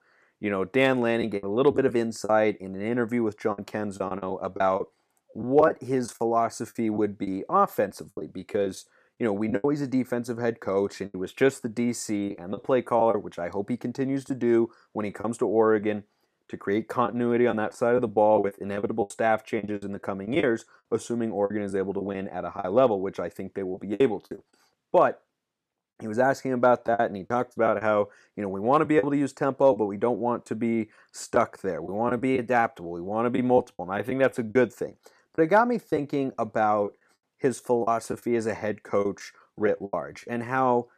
you know, Dan Lanning gave a little bit of insight in an interview with John Canzano about what his philosophy would be offensively because you know we know he's a defensive head coach and he was just the DC and the play caller which I hope he continues to do when he comes to Oregon to create continuity on that side of the ball with inevitable staff changes in the coming years assuming Oregon is able to win at a high level which I think they will be able to but he was asking about that and he talked about how you know we want to be able to use tempo but we don't want to be stuck there we want to be adaptable we want to be multiple and I think that's a good thing but it got me thinking about his philosophy as a head coach writ large, and how